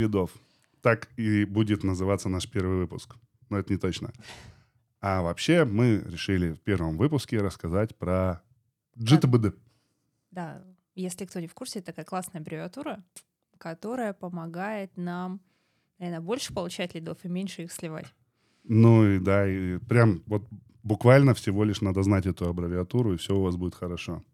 Так и будет называться наш первый выпуск. Но это не точно. А вообще мы решили в первом выпуске рассказать про GTBD. А... Да, если кто не в курсе, это такая классная аббревиатура, которая помогает нам, наверное, больше получать лидов и меньше их сливать. Ну и да, и прям вот буквально всего лишь надо знать эту аббревиатуру, и все у вас будет хорошо